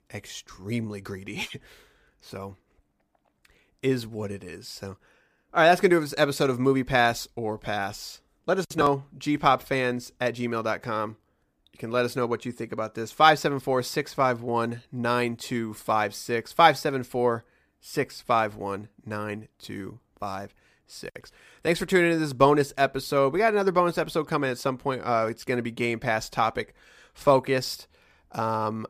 extremely greedy. so, is what it is. So, all right. That's going to do this episode of Movie Pass or Pass. Let us know, gpopfans at gmail.com. You can let us know what you think about this. 574-651-9256. 574-651-9256. Thanks for tuning in to this bonus episode. We got another bonus episode coming at some point. Uh, it's going to be Game Pass topic focused. Um,